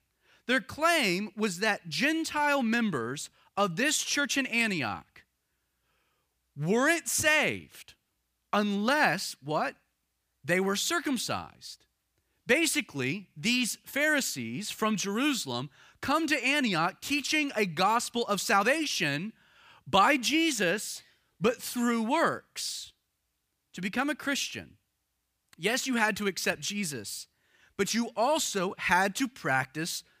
Their claim was that Gentile members of this church in Antioch weren't saved unless what? They were circumcised. Basically, these Pharisees from Jerusalem come to Antioch teaching a gospel of salvation by Jesus, but through works. To become a Christian, yes, you had to accept Jesus, but you also had to practice